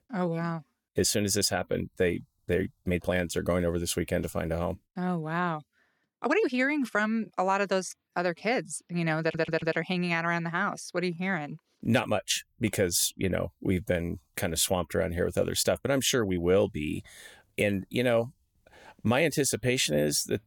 oh wow as soon as this happened they they made plans they're going over this weekend to find a home oh wow what are you hearing from a lot of those other kids you know that are hanging out around the house what are you hearing Not much because, you know, we've been kind of swamped around here with other stuff, but I'm sure we will be. And, you know, my anticipation is that